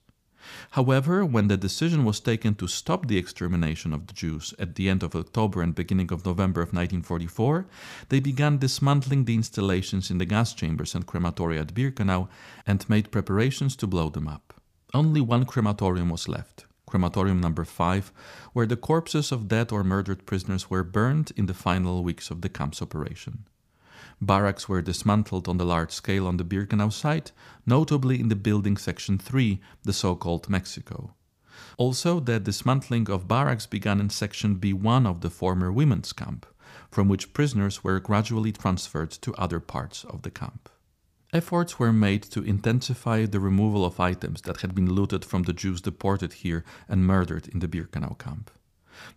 However, when the decision was taken to stop the extermination of the Jews at the end of October and beginning of November of 1944, they began dismantling the installations in the gas chambers and crematoria at Birkenau and made preparations to blow them up. Only one crematorium was left. Crematorium number 5, where the corpses of dead or murdered prisoners were burned in the final weeks of the camp's operation. Barracks were dismantled on the large scale on the Birkenau site, notably in the building section 3, the so called Mexico. Also, the dismantling of barracks began in section B1 of the former women's camp, from which prisoners were gradually transferred to other parts of the camp. Efforts were made to intensify the removal of items that had been looted from the Jews deported here and murdered in the Birkenau camp.